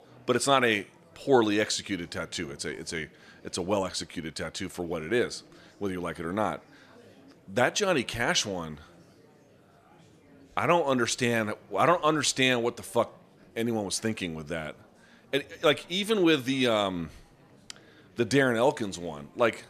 but it's not a poorly executed tattoo it's a it's a it's a well-executed tattoo for what it is whether you like it or not that johnny cash one i don't understand i don't understand what the fuck anyone was thinking with that and, like even with the um the darren elkins one like